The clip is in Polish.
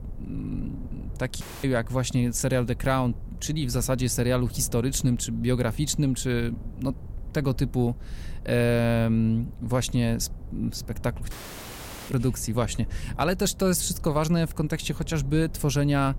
takich dzieł, jak właśnie serial The Crown, czyli w zasadzie serialu historycznym, czy biograficznym, czy no, tego typu um, właśnie... Spektaklu chciałem Produkcji, właśnie. Ale też to jest wszystko ważne w kontekście chociażby tworzenia